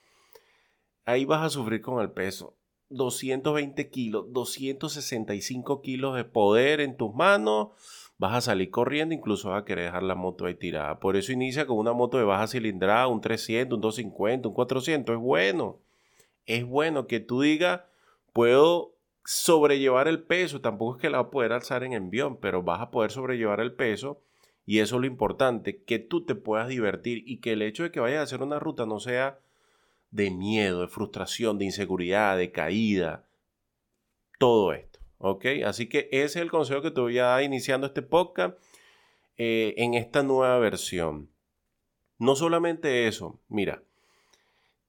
ahí vas a sufrir con el peso. 220 kilos, 265 kilos de poder en tus manos. Vas a salir corriendo, incluso vas a querer dejar la moto ahí tirada. Por eso inicia con una moto de baja cilindrada, un 300, un 250, un 400. Es bueno. Es bueno que tú digas, puedo sobrellevar el peso. Tampoco es que la pueda alzar en envión, pero vas a poder sobrellevar el peso. Y eso es lo importante, que tú te puedas divertir y que el hecho de que vayas a hacer una ruta no sea de miedo, de frustración, de inseguridad, de caída. Todo esto. ¿okay? Así que ese es el consejo que te voy a dar iniciando este podcast eh, en esta nueva versión. No solamente eso, mira.